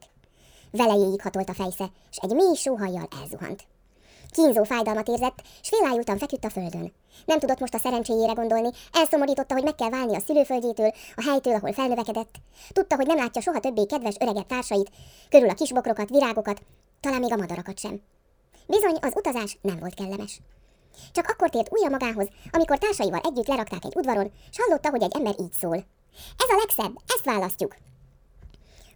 Velejéig hatolt a fejsze, s egy mély sóhajjal elzuhant. Kínzó fájdalmat érzett, s félájultan feküdt a földön. Nem tudott most a szerencséjére gondolni, elszomorította, hogy meg kell válni a szülőföldjétől, a helytől, ahol felnövekedett. Tudta, hogy nem látja soha többé kedves, öregebb társait, körül a kisbokrokat, virágokat, talán még a madarakat sem. Bizony, az utazás nem volt kellemes. Csak akkor tért újra magához, amikor társaival együtt lerakták egy udvaron, s hallotta, hogy egy ember így szól. Ez a legszebb, ezt választjuk.